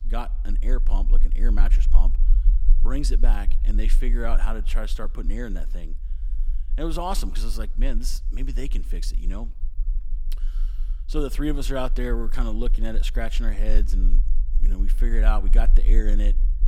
got an air pump, like an air mattress pump, brings it back, and they figure out how to try to start putting air in that thing. It was awesome because I was like, "Man, this, maybe they can fix it," you know. So the three of us are out there. We're kind of looking at it, scratching our heads, and you know, we figured it out we got the air in it,